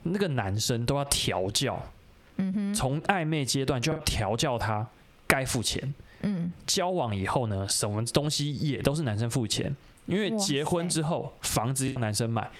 那个男生都要调教，嗯哼，从暧昧阶段就要调教他该付钱，嗯，交往以后呢，什么东西也都是男生付钱，因为结婚之后房子要男生买